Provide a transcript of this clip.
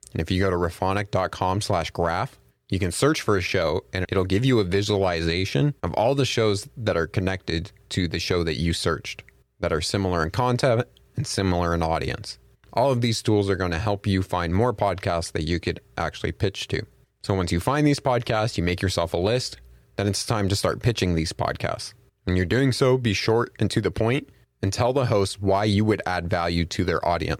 And if you go to slash graph you can search for a show and it'll give you a visualization of all the shows that are connected to the show that you searched. That are similar in content and similar in audience. All of these tools are gonna to help you find more podcasts that you could actually pitch to. So, once you find these podcasts, you make yourself a list, then it's time to start pitching these podcasts. When you're doing so, be short and to the point and tell the host why you would add value to their